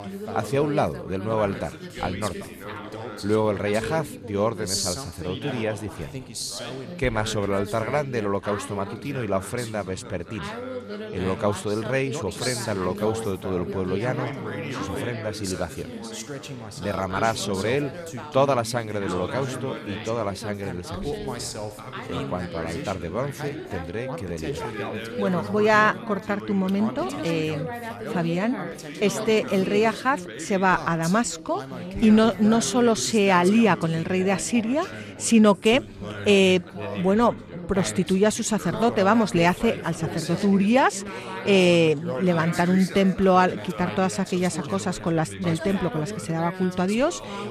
hacia un lado, del nuevo altar, al norte. Luego el rey Ahaz dio órdenes al sacerdoturías diciendo: Quema sobre el altar grande, el holocausto matutino y la ofrenda vespertina. El holocausto del rey, su ofrenda, el holocausto de todo el pueblo llano sus ofrendas y libaciones. Derramará sobre él toda la sangre del holocausto y toda la sangre del sacrificio. En cuanto al altar de bronce, tendré que deliberar. Bueno, voy a cortarte un momento, eh, Fabián. Este, El rey Ahaz se va a Damasco y no, no sólo se alía con el rey de Asiria, sino que eh, bueno prostituye a su sacerdote vamos le hace al sacerdote Urías eh, levantar un templo al quitar todas aquellas cosas con las del templo con las que se daba culto a Dios